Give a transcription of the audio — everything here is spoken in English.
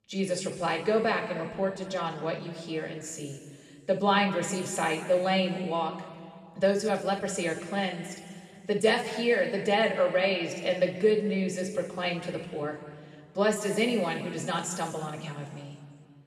Jesus replied, Go back and report to John what you hear and see. The blind receive sight, the lame walk, those who have leprosy are cleansed, the deaf hear, the dead are raised, and the good news is proclaimed to the poor. Blessed is anyone who does not stumble on account of me.